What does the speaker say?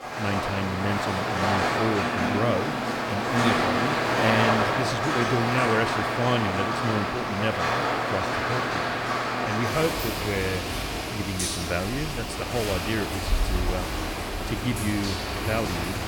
maintain momentum and move forward and grow in any economy. And this is what we're doing now. We're actually finding that it's more important than ever for us to help you, and we hope that we're giving you some value. That's the whole idea of this: is to uh, to give you value